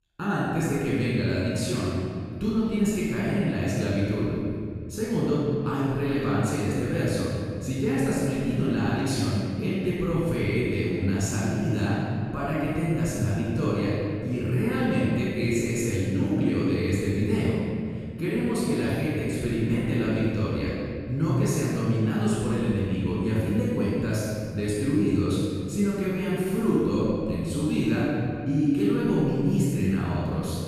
antes de que venga la adicción, tú no tienes que caer en la esclavitud. Segundo, hay relevancia en este verso. Si ya estás metido en la adicción, Él te provee de una salida para que tengas la victoria y realmente ese es el núcleo de este video. Queremos que la gente experimente la victoria no que sean dominados por el enemigo y a fin de cuentas destruidos, sino que vean fruto en su vida y que luego ministren a otros.